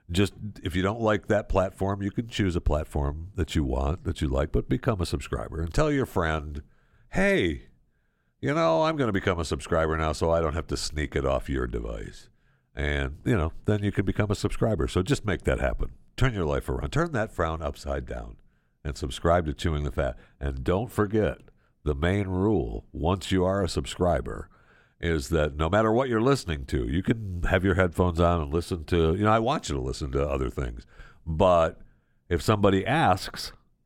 just if you don't like that platform, you can choose a platform that you want that you like, but become a subscriber and tell your friend, hey, you know, I'm going to become a subscriber now, so I don't have to sneak it off your device. And you know, then you can become a subscriber. So just make that happen. Turn your life around. Turn that frown upside down and subscribe to Chewing the Fat. And don't forget the main rule once you are a subscriber is that no matter what you're listening to, you can have your headphones on and listen to, you know, I want you to listen to other things. But if somebody asks,